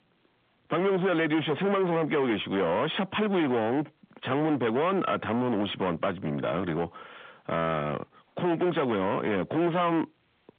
박명수의 라디오쇼 생방송을 함께하고 계시고요. 샵8910 장문 100원 단문 50원 빠짐입니다. 그리고 콩은 어, 공짜고요. 예, 0 3